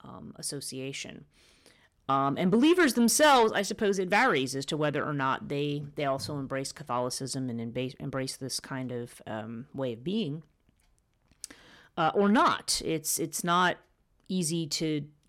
um, association. Um, And believers themselves, I suppose, it varies as to whether or not they they also embrace Catholicism and embrace this kind of um, way of being uh, or not. It's it's not easy to